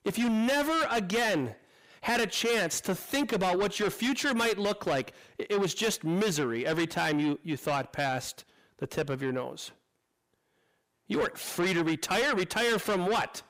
If you never again had a chance to think about what your future might look like, it was just misery every time you, you thought past the tip of your nose. You weren't free to retire. Retire from what?